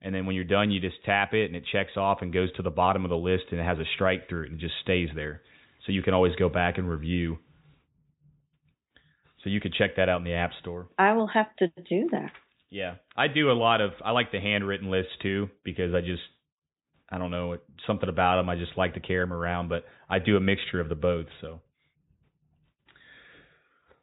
And then when you're done, you just tap it and it checks off and goes to the bottom of the list and it has a strike through it and just stays there. So you can always go back and review. So you could check that out in the app store. I will have to do that. Yeah. I do a lot of, I like the handwritten lists too, because I just, I don't know something about them. I just like to carry them around, but I do a mixture of the both. So